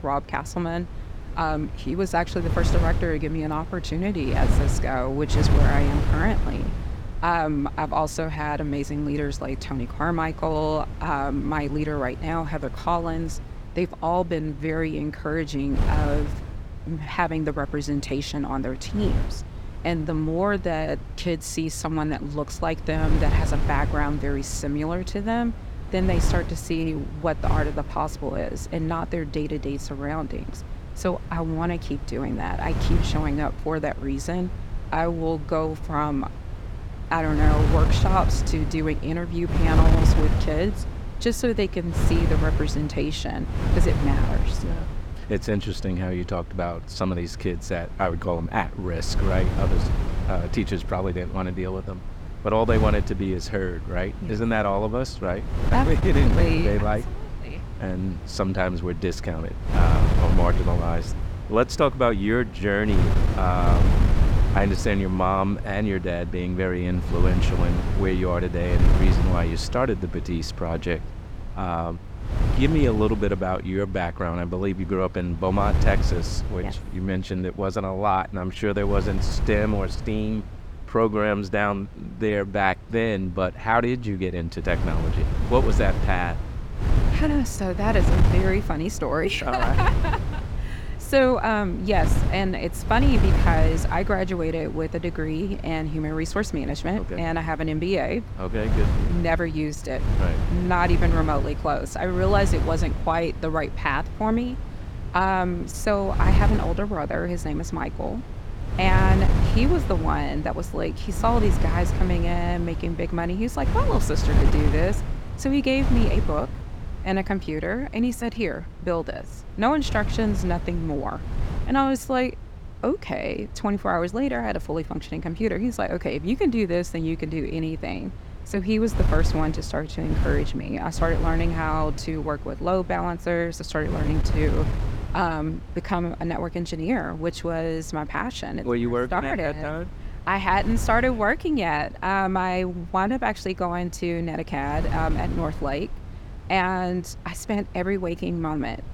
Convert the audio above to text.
rob castleman um, he was actually the first director to give me an opportunity at cisco mm-hmm. which is where i am currently um, i've also had amazing leaders like tony carmichael um, my leader right now heather collins they've all been very encouraging of Having the representation on their teams. And the more that kids see someone that looks like them, that has a background very similar to them, then they start to see what the art of the possible is and not their day to day surroundings. So I want to keep doing that. I keep showing up for that reason. I will go from, I don't know, workshops to doing interview panels with kids just so they can see the representation because it matters. Yeah. It's interesting how you talked about some of these kids that I would call them at risk, right? Others mm-hmm. uh, teachers probably didn't want to deal with them, but all they wanted to be is heard, right? Yeah. Isn't that all of us, right? Absolutely. I mean, they Absolutely. Like. And sometimes we're discounted uh, or marginalized. Let's talk about your journey. Um, I understand your mom and your dad being very influential in where you are today and the reason why you started the Batiste Project. Um, Give me a little bit about your background. I believe you grew up in Beaumont, Texas, which yes. you mentioned it wasn't a lot. And I'm sure there wasn't STEM or STEAM programs down there back then. But how did you get into technology? What was that path? Hannah, so that is a very funny story. Right. Sure. So, um, yes, and it's funny because I graduated with a degree in human resource management, okay. and I have an MBA. Okay, good for you. Never used it. Right. Not even remotely close. I realized it wasn't quite the right path for me. Um, so I have an older brother. His name is Michael, and he was the one that was like, he saw these guys coming in, making big money. He's like, my little sister could do this. So he gave me a book. And a computer, and he said, "Here, build this. No instructions, nothing more." And I was like, "Okay." Twenty-four hours later, I had a fully functioning computer. He's like, "Okay, if you can do this, then you can do anything." So he was the first one to start to encourage me. I started learning how to work with load balancers. I started learning to um, become a network engineer, which was my passion. Where you working started. at that time? I hadn't started working yet. Um, I wound up actually going to Netacad um, at North Lake. And I spent every waking moment